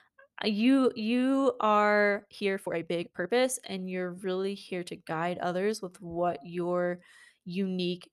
you you are here for a big purpose and you're really here to guide others with what your unique